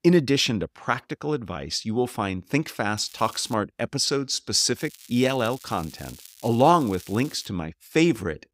In addition to practical advice, you will find Think Fast Talk Smart episode specific ELL content, along with links to my favorite